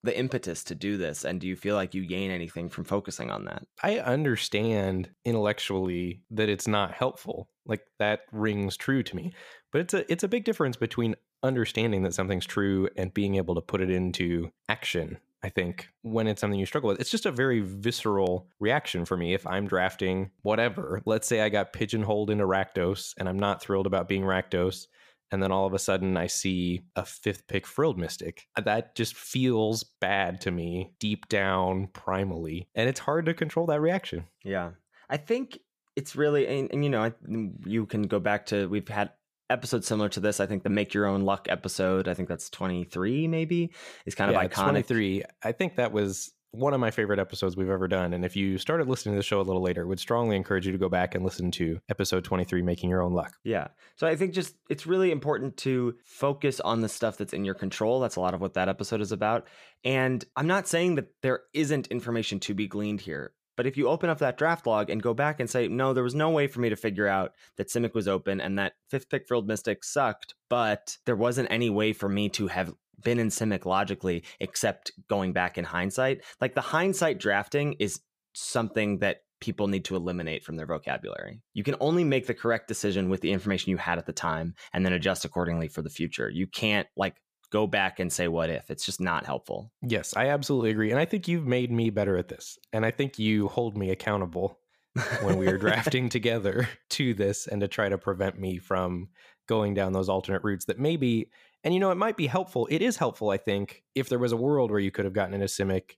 the impetus to do this and do you feel like you gain anything from focusing on that i understand intellectually that it's not helpful like that rings true to me but it's a it's a big difference between Understanding that something's true and being able to put it into action, I think, when it's something you struggle with, it's just a very visceral reaction for me. If I'm drafting whatever, let's say I got pigeonholed into Rakdos and I'm not thrilled about being Rakdos, and then all of a sudden I see a fifth pick, Frilled Mystic, that just feels bad to me deep down, primally. And it's hard to control that reaction. Yeah. I think it's really, and, and you know, I, you can go back to we've had. Episode similar to this, I think the Make Your Own Luck episode, I think that's 23, maybe, is kind of yeah, iconic. 23. I think that was one of my favorite episodes we've ever done. And if you started listening to the show a little later, would strongly encourage you to go back and listen to episode 23, Making Your Own Luck. Yeah. So I think just it's really important to focus on the stuff that's in your control. That's a lot of what that episode is about. And I'm not saying that there isn't information to be gleaned here. But if you open up that draft log and go back and say, no, there was no way for me to figure out that Simic was open and that fifth pick filled Mystic sucked, but there wasn't any way for me to have been in Simic logically except going back in hindsight. Like the hindsight drafting is something that people need to eliminate from their vocabulary. You can only make the correct decision with the information you had at the time and then adjust accordingly for the future. You can't like, Go back and say what if. It's just not helpful. Yes, I absolutely agree. And I think you've made me better at this. And I think you hold me accountable when we are drafting together to this and to try to prevent me from going down those alternate routes that maybe, and you know, it might be helpful. It is helpful, I think, if there was a world where you could have gotten into Simic